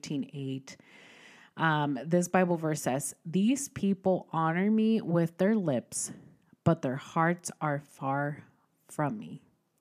8. Um, this Bible verse says, These people honor me with their lips, but their hearts are far from me.